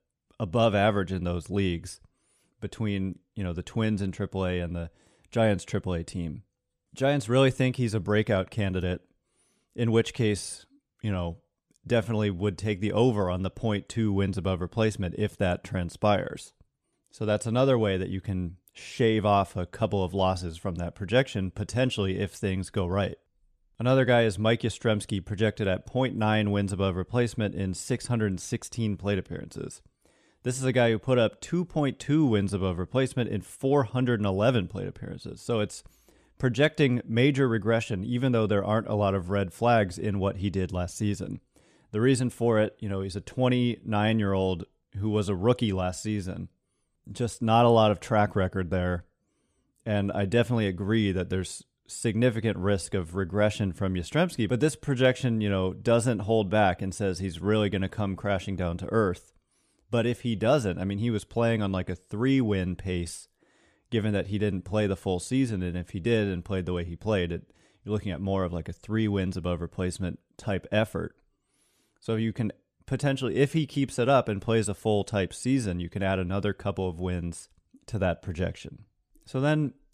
above average in those leagues between, you know, the twins in Triple and the Giants triple team. Giants really think he's a breakout candidate, in which case, you know, definitely would take the over on the point two wins above replacement if that transpires. So that's another way that you can shave off a couple of losses from that projection, potentially, if things go right. Another guy is Mike Yastrzemski, projected at 0.9 wins above replacement in 616 plate appearances. This is a guy who put up 2.2 wins above replacement in 411 plate appearances. So it's projecting major regression, even though there aren't a lot of red flags in what he did last season. The reason for it, you know, he's a 29-year-old who was a rookie last season just not a lot of track record there. And I definitely agree that there's significant risk of regression from Yastrzemski. But this projection, you know, doesn't hold back and says he's really going to come crashing down to earth. But if he doesn't, I mean, he was playing on like a three win pace, given that he didn't play the full season. And if he did and played the way he played it, you're looking at more of like a three wins above replacement type effort. So you can Potentially, if he keeps it up and plays a full-type season, you can add another couple of wins to that projection. So then,